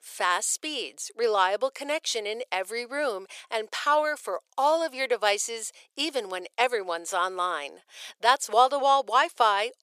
fast speeds, reliable connection in every room, and power for all of your devices, even when everyone's online. That's wall to wall Wi Fi